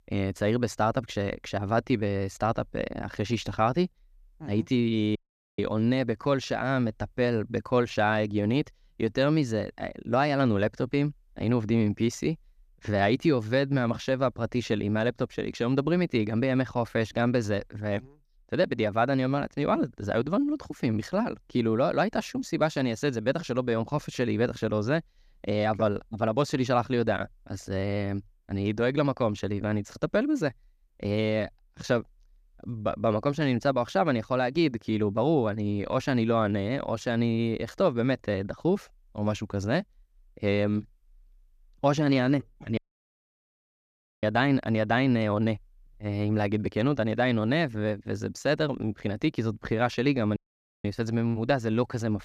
בסטארט בסטארטאפ כש- כשעבדתי בסטארט בסטארטאפ אחרי שהשתחררתי. הייתי עונה בכל שעה מטפל בכל שעה הגיונית יותר מזה לא היה לנו לפטופים היינו עובדים עם PC והייתי עובד מהמחשב הפרטי שלי מהלפטופ שלי כשהם מדברים איתי גם בימי חופש גם בזה ואתה יודע בדיעבד אני אומר לעצמי וואלה זה היו דברים לא דחופים בכלל כאילו לא הייתה שום סיבה שאני אעשה את זה בטח שלא ביום חופש שלי בטח שלא זה אבל אבל הבוס שלי שלח לי הודעה אז אני דואג למקום שלי ואני צריך לטפל בזה. עכשיו. ب- במקום שאני נמצא בו עכשיו אני יכול להגיד כאילו ברור אני או שאני לא אענה או שאני אכתוב באמת דחוף או משהו כזה או שאני אענה אני עדיין אני עדיין עונה. אם להגיד בכנות אני עדיין עונה ו- וזה בסדר מבחינתי כי זאת בחירה שלי גם אני עושה את זה במודע זה לא כזה